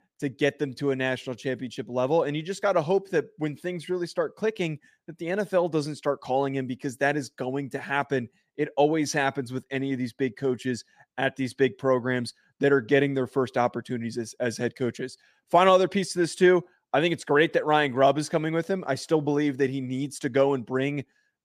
To get them to a national championship level. And you just got to hope that when things really start clicking, that the NFL doesn't start calling him because that is going to happen. It always happens with any of these big coaches at these big programs that are getting their first opportunities as, as head coaches. Final other piece to this, too. I think it's great that Ryan Grubb is coming with him. I still believe that he needs to go and bring